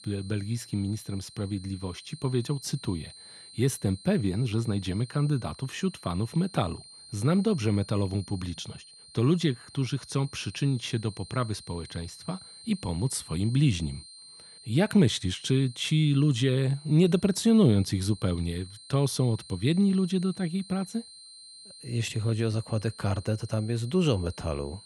belgijskim ministrem sprawiedliwości, powiedział: Cytuję: Jestem pewien, że znajdziemy kandydatów wśród fanów metalu. Znam dobrze metalową publiczność. To ludzie, którzy chcą przyczynić się do poprawy społeczeństwa i pomóc swoim bliźnim. Jak myślisz, czy ci ludzie, nie deprecjonując ich zupełnie, to są odpowiedni ludzie do takiej pracy? Jeśli chodzi o zakłady kartę, to tam jest dużo metalu.